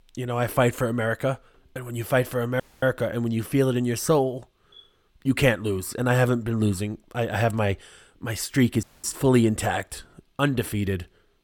you know, I fight for America, and when you fight for America, and when you feel it in your soul. You can't lose, and I haven't been losing. I, I have my, my streak is fully intact, undefeated,